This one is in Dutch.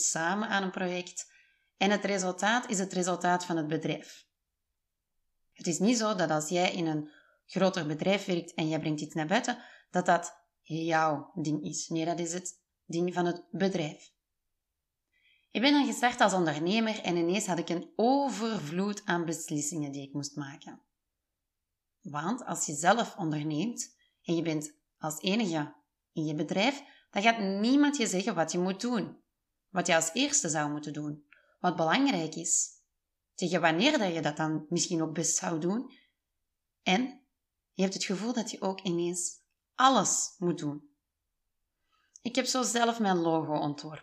samen aan een project en het resultaat is het resultaat van het bedrijf. Het is niet zo dat als jij in een groter bedrijf werkt en jij brengt iets naar buiten, dat dat jouw ding is. Nee, dat is het ding van het bedrijf. Ik ben dan gestart als ondernemer en ineens had ik een overvloed aan beslissingen die ik moest maken. Want als je zelf onderneemt en je bent als enige in je bedrijf, dan gaat niemand je zeggen wat je moet doen, wat je als eerste zou moeten doen, wat belangrijk is tegen wanneer dat je dat dan misschien ook best zou doen. En je hebt het gevoel dat je ook ineens alles moet doen. Ik heb zo zelf mijn logo